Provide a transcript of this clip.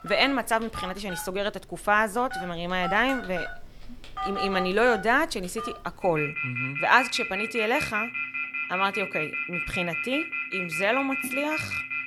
ואין מצב מבחינתי שאני סוגרת את התקופה הזאת ומרימה ידיים, ואם אני לא יודעת שאני עשיתי הכל. ואז כשפניתי אליך, אמרתי, אוקיי, מבחינתי, אם זה לא מצליח,